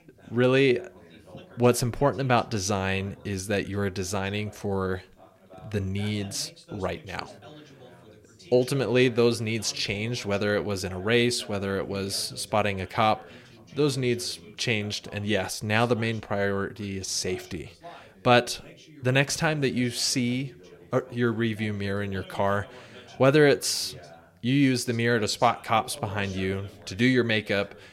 Really, what's important about design is that you're designing for the needs right now. Ultimately, those needs changed, whether it was in a race, whether it was spotting a cop, those needs changed. And yes, now the main priority is safety. But the next time that you see your review mirror in your car, whether it's you use the mirror to spot cops behind you, to do your makeup,